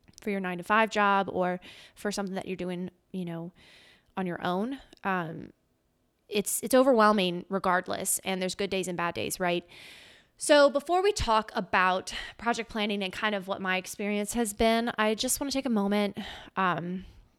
for your nine to five job or for something that you're doing you know on your own um, it's it's overwhelming regardless and there's good days and bad days right so before we talk about project planning and kind of what my experience has been i just want to take a moment um,